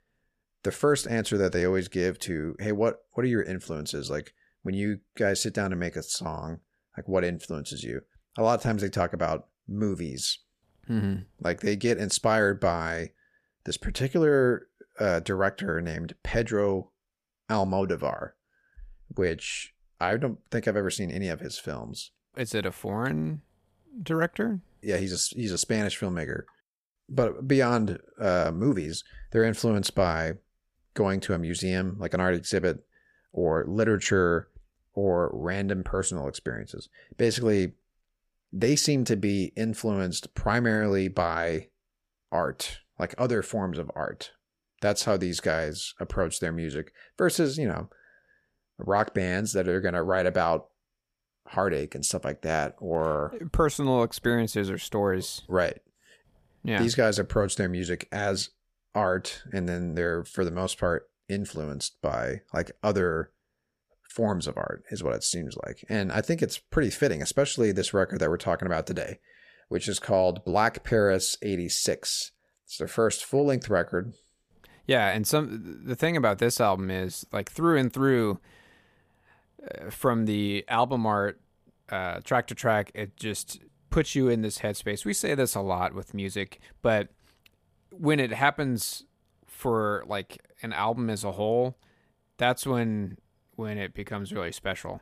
the first answer that they always give to "Hey, what, what are your influences?" like when you guys sit down to make a song, like what influences you? A lot of times they talk about movies, mm-hmm. like they get inspired by this particular uh, director named Pedro Almodovar, which I don't think I've ever seen any of his films. Is it a foreign director? Yeah, he's a he's a Spanish filmmaker. But beyond uh, movies, they're influenced by going to a museum, like an art exhibit, or literature, or random personal experiences. Basically, they seem to be influenced primarily by art, like other forms of art. That's how these guys approach their music, versus, you know, rock bands that are going to write about heartache and stuff like that, or personal experiences or stories. Right. Yeah. These guys approach their music as art and then they're for the most part influenced by like other forms of art is what it seems like. And I think it's pretty fitting especially this record that we're talking about today which is called Black Paris 86. It's their first full-length record. Yeah, and some the thing about this album is like through and through uh, from the album art uh track to track it just put you in this headspace. We say this a lot with music, but when it happens for like an album as a whole, that's when when it becomes really special.